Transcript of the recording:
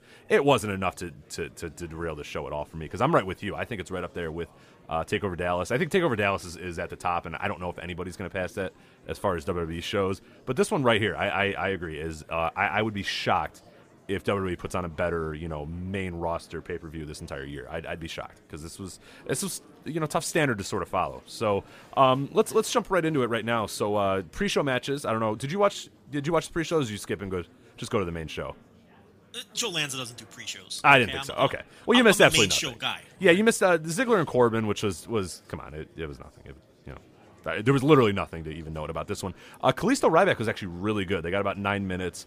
it wasn't enough to to, to to derail the show at all for me because I'm right with you. I think it's right up there with uh Takeover Dallas. I think Takeover Dallas is, is at the top and I don't know if anybody's going to pass that as far as WWE shows. But this one right here I I, I agree is uh I, I would be shocked if wwe puts on a better you know main roster pay per view this entire year i'd, I'd be shocked because this was this was you know tough standard to sort of follow so um let's let's jump right into it right now so uh pre-show matches i don't know did you watch did you watch the pre-shows or did you skip and go just go to the main show uh, joe lanza doesn't do pre-shows i didn't okay, think so I'm, okay well I'm, you missed that show guy. yeah right. you missed the uh, ziggler and corbin which was was come on it, it was nothing it, there was literally nothing to even note about this one. Uh, Kalisto Ryback was actually really good. They got about nine minutes.